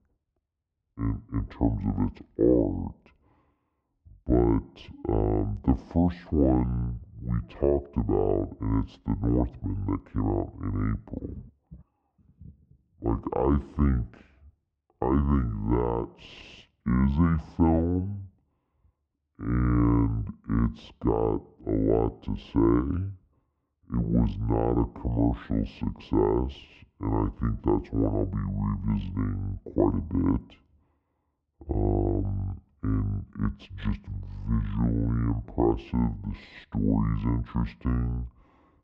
in, in terms of its art. But um, the first one we talked about, and it's the Northman that came out in April, like I think I think that is a film, and it's got a lot to say. It was not a commercial success, and I think that's one I'll be revisiting quite a bit. Um, and it's just visually impressive. The story's interesting.